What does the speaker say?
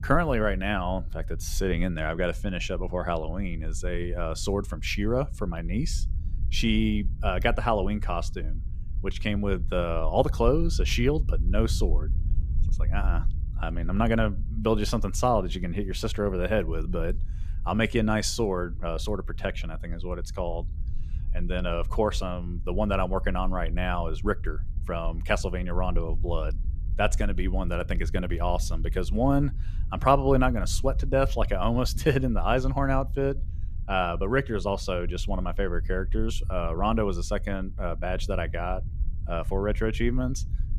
currently right now in fact it's sitting in there i've got to finish up before halloween is a uh, sword from shira for my niece she uh, got the halloween costume which came with uh, all the clothes, a shield, but no sword. So it's like, ah, uh-uh. I mean, I'm not gonna build you something solid that you can hit your sister over the head with, but I'll make you a nice sword, uh, sword of protection, I think is what it's called. And then, uh, of course, um, the one that I'm working on right now is Richter from Castlevania Rondo of Blood. That's gonna be one that I think is gonna be awesome because one, I'm probably not gonna sweat to death like I almost did in the Eisenhorn outfit, uh, but Richter is also just one of my favorite characters. Uh, Rondo was the second uh, badge that I got. Uh, For retro achievements,